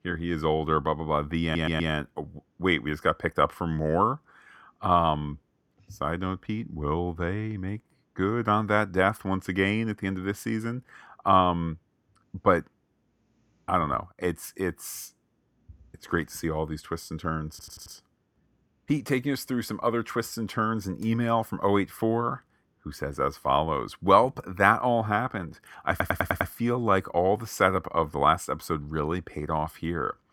Here he is older, blah, blah, blah. The end. Oh, wait, we just got picked up for more. Um, side note, Pete, will they make good on that death once again at the end of this season? Um, but. I don't know. It's it's it's great to see all these twists and turns. Pete taking us through some other twists and turns in an email from 084 who says as follows. Welp, that all happened. I feel like all the setup of the last episode really paid off here.